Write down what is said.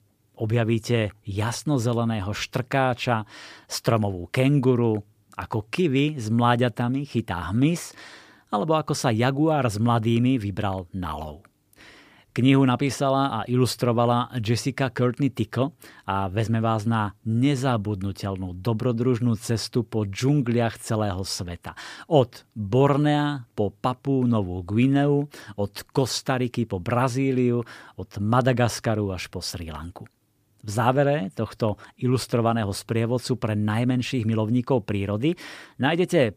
objavíte jasnozeleného štrkáča, stromovú kenguru, ako kivy s mláďatami chytá hmyz, alebo ako sa jaguár s mladými vybral na lov. Knihu napísala a ilustrovala Jessica Curtney Tickle a vezme vás na nezabudnutelnú dobrodružnú cestu po džungliach celého sveta. Od Bornea po Papu Novú Guineu, od Kostariky po Brazíliu, od Madagaskaru až po Sri Lanku. V závere tohto ilustrovaného sprievodcu pre najmenších milovníkov prírody nájdete